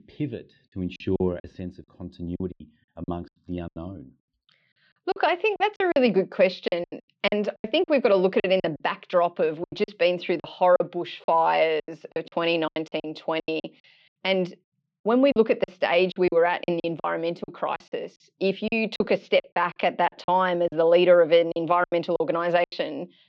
pivot to ensure a sense of continuity amongst the unknown look i think that's a really good question and i think we've got to look at it in the backdrop of we've just been through the horror bushfires of 2019-20 and when we look at the stage we were at in the environmental crisis, if you took a step back at that time as the leader of an environmental organisation,